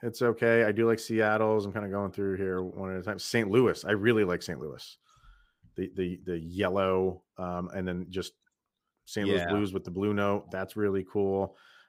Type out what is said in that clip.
It's okay. I do like Seattle's. I'm kind of going through here one at a time. St. Louis. I really like St. Louis. The the the yellow, um, and then just St. Yeah. Louis Blues with the blue note. That's really cool.